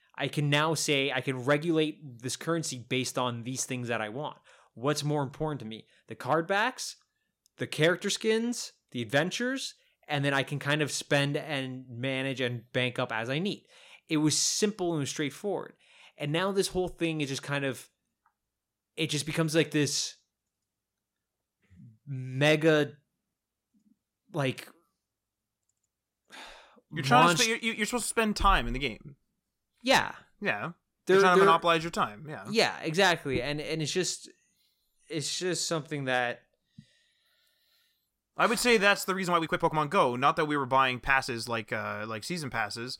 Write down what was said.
I can now say I can regulate this currency based on these things that I want. What's more important to me—the card backs, the character skins, the adventures—and then I can kind of spend and manage and bank up as I need. It was simple and was straightforward, and now this whole thing is just kind of—it just becomes like this mega, like you're trying monst- to—you're sp- you're supposed to spend time in the game, yeah. Yeah, they're, they're trying they're, to monopolize your time. Yeah, yeah, exactly, and and it's just it's just something that I would say that's the reason why we quit Pokemon Go. Not that we were buying passes like uh like season passes,